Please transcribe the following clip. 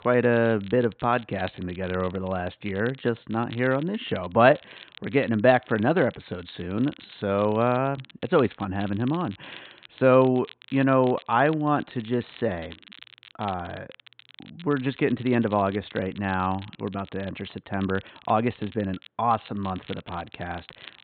a bit of podcasting together over the last year, just not here on this show, but we're getting him back for another episode soon. So uh, it's always fun having him on. So, you know, I want to just say, uh, we're just getting to the end of August right now. We're about to enter September. August has been an awesome month for the podcast.